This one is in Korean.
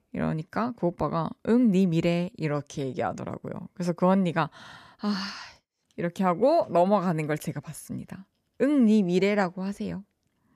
이러니까 그 오빠가 응, 니네 미래. 이렇게 얘기하더라고요. 그래서 그 언니가 아, 이렇게 하고 넘어가는 걸 제가 봤습니다. 응, 니네 미래라고